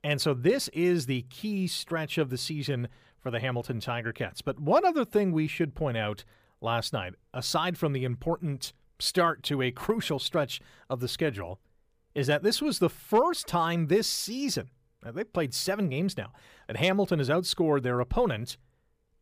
And so this is the key stretch of the season for the Hamilton Tiger Cats. But one other thing we should point out last night, aside from the important start to a crucial stretch of the schedule, is that this was the first time this season, they've played seven games now, that Hamilton has outscored their opponent.